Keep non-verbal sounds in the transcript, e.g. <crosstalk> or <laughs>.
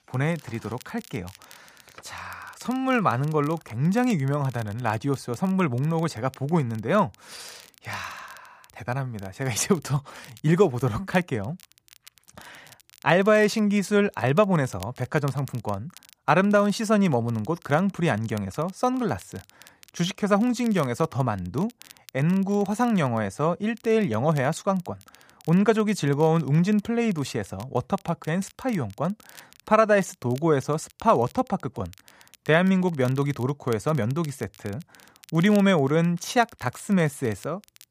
보내드리도록 할게요. 자, 선물 많은 걸로 굉장히 유명하다는 라디오쇼 선물 목록을 제가 보고 있는데요. 이야, 대단합니다. 제가 이제부터 <laughs> 읽어보도록 할게요. 알바의 신기술 알바 보내서 백화점 상품권, 아름다운 시선이 머무는 곳 그랑프리 안경에서 선글라스 주식회사 홍진경에서 더만두 N구 화상영어에서 1대1 영어회화 수강권 온가족이 즐거운 웅진플레이 도시에서 워터파크앤 스파이용권 파라다이스 도고에서 스파 워터파크권 대한민국 면도기 도르코에서 면도기 세트 우리 몸에 오른 치약 닥스메스에서